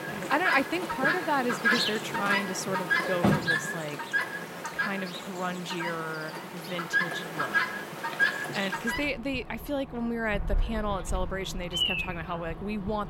think? I don't, I think part of that is because they're trying to sort of go for this like kind of grungier vintage look. And because they, they, I feel like when we were at the panel at Celebration, they just kept talking about how, like, we want